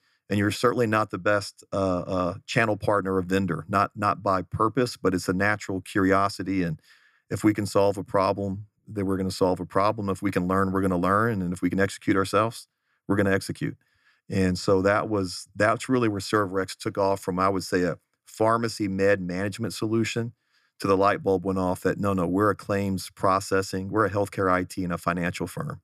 and you're certainly not the best uh, uh, channel partner or vendor. Not, not by purpose, but it's a natural curiosity. And if we can solve a problem, then we're going to solve a problem. If we can learn, we're going to learn. And if we can execute ourselves, we're going to execute. And so that was that's really where servrex took off from. I would say a pharmacy med management solution to the light bulb went off that no no we're a claims processing we're a healthcare IT and a financial firm